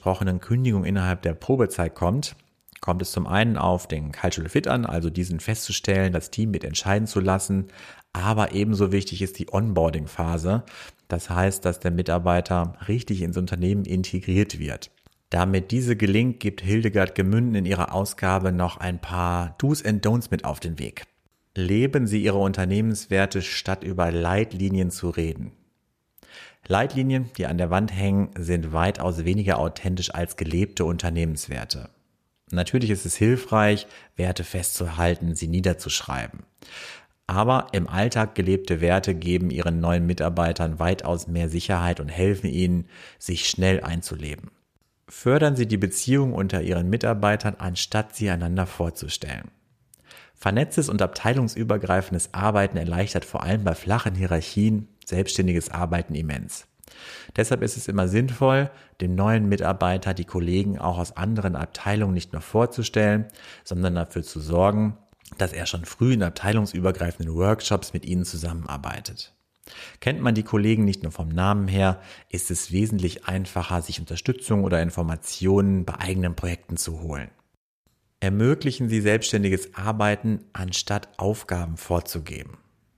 Kündigung innerhalb der Probezeit kommt, kommt es zum einen auf den Cultural Fit an, also diesen festzustellen, das Team mit entscheiden zu lassen – aber ebenso wichtig ist die Onboarding-Phase. Das heißt, dass der Mitarbeiter richtig ins Unternehmen integriert wird. Damit diese gelingt, gibt Hildegard Gemünden in ihrer Ausgabe noch ein paar Do's and Don'ts mit auf den Weg. Leben Sie Ihre Unternehmenswerte statt über Leitlinien zu reden. Leitlinien, die an der Wand hängen, sind weitaus weniger authentisch als gelebte Unternehmenswerte. Natürlich ist es hilfreich, Werte festzuhalten, sie niederzuschreiben. Aber im Alltag gelebte Werte geben ihren neuen Mitarbeitern weitaus mehr Sicherheit und helfen ihnen, sich schnell einzuleben. Fördern Sie die Beziehungen unter Ihren Mitarbeitern, anstatt sie einander vorzustellen. Vernetztes und abteilungsübergreifendes Arbeiten erleichtert vor allem bei flachen Hierarchien selbstständiges Arbeiten immens. Deshalb ist es immer sinnvoll, den neuen Mitarbeiter die Kollegen auch aus anderen Abteilungen nicht nur vorzustellen, sondern dafür zu sorgen, dass er schon früh in abteilungsübergreifenden Workshops mit Ihnen zusammenarbeitet. Kennt man die Kollegen nicht nur vom Namen her, ist es wesentlich einfacher, sich Unterstützung oder Informationen bei eigenen Projekten zu holen. Ermöglichen Sie selbstständiges Arbeiten, anstatt Aufgaben vorzugeben.